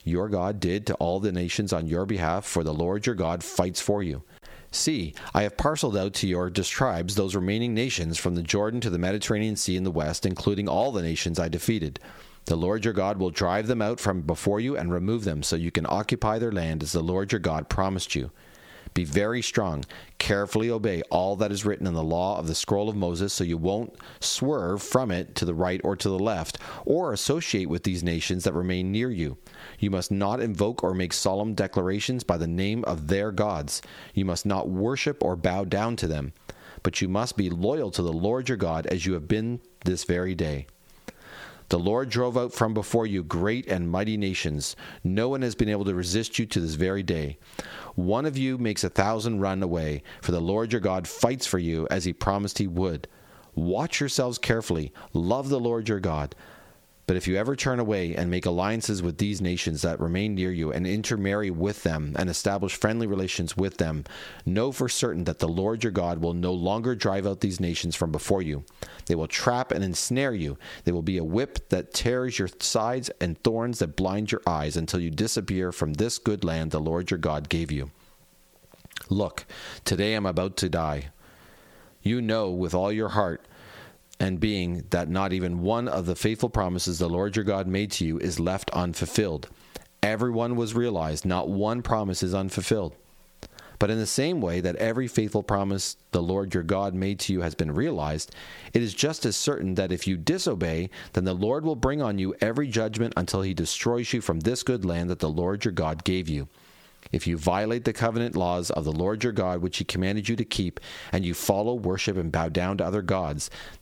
your God did to all the nations on your behalf, for the Lord your God fights for you see i have parcelled out to your tribes those remaining nations from the jordan to the mediterranean sea in the west including all the nations i defeated the lord your god will drive them out from before you and remove them so you can occupy their land as the lord your god promised you. be very strong carefully obey all that is written in the law of the scroll of moses so you won't swerve from it to the right or to the left or associate with these nations that remain near you you must not invoke or make solemn declarations by the name of their gods. You must not worship or bow down to them, but you must be loyal to the Lord your God as you have been this very day. The Lord drove out from before you great and mighty nations. No one has been able to resist you to this very day. One of you makes a thousand run away, for the Lord your God fights for you as he promised he would. Watch yourselves carefully. Love the Lord your God. But if you ever turn away and make alliances with these nations that remain near you and intermarry with them and establish friendly relations with them, know for certain that the Lord your God will no longer drive out these nations from before you. They will trap and ensnare you. They will be a whip that tears your sides and thorns that blind your eyes until you disappear from this good land the Lord your God gave you. Look, today I'm about to die. You know with all your heart and being that not even one of the faithful promises the Lord your God made to you is left unfulfilled every one was realized not one promise is unfulfilled but in the same way that every faithful promise the Lord your God made to you has been realized it is just as certain that if you disobey then the Lord will bring on you every judgment until he destroys you from this good land that the Lord your God gave you if you violate the covenant laws of the Lord your God which he commanded you to keep and you follow worship and bow down to other gods